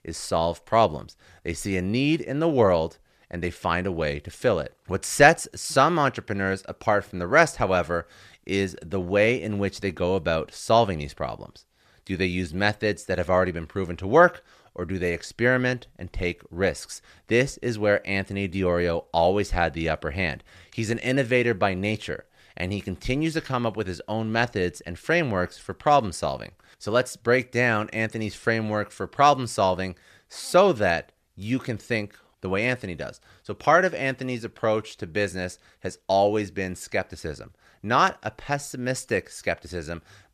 is solve problems. They see a need in the world and they find a way to fill it. What sets some entrepreneurs apart from the rest, however, is the way in which they go about solving these problems. Do they use methods that have already been proven to work? Or do they experiment and take risks? This is where Anthony DiOrio always had the upper hand. He's an innovator by nature, and he continues to come up with his own methods and frameworks for problem solving. So let's break down Anthony's framework for problem solving so that you can think. The way Anthony does. So, part of Anthony's approach to business has always been skepticism, not a pessimistic skepticism,